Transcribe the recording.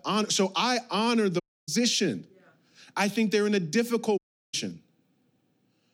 honor. So I honor the position. I think they're in a difficult position.